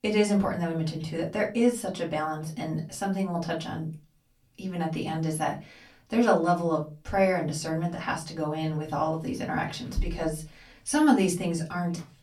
it is important that we mention too that there is such a balance and something we'll touch on even at the end is that there's a level of prayer and discernment that has to go in with all of these interactions because some of these things aren't